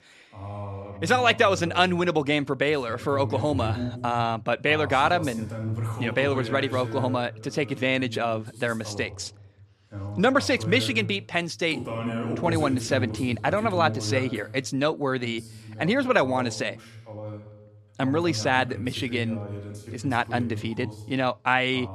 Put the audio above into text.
it's not like that was an unwinnable game for Baylor for Oklahoma, uh, but Baylor got him and you know Baylor was ready for Oklahoma to take advantage of their mistakes. Number 6 Michigan beat Penn State 21 to 17. I don't have a lot to say here. It's noteworthy and here's what I want to say. I'm really sad that Michigan is not undefeated. You know, I